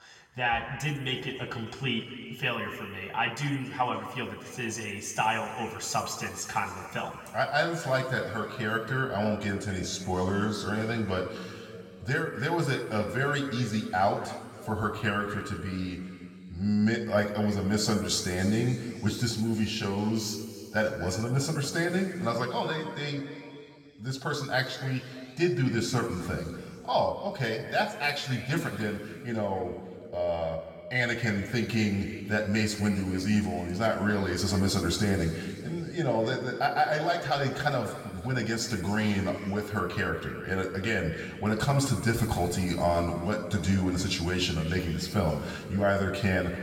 that didn't make it a complete failure for me i do however feel that this is a style over substance kind of a film I, I just like that her character i won't get into any spoilers or anything but there there was a, a very easy out for her character to be mi- like it was a misunderstanding which this movie shows that it wasn't a misunderstanding and i was like oh they they this person actually did do this certain thing oh okay that's actually different than you know uh Anakin thinking that Mace Windu is evil and he's not really, it's just a misunderstanding. And you know, the, the, I, I liked how they kind of went against the grain with her character. And again, when it comes to difficulty on what to do in a situation of making this film, you either can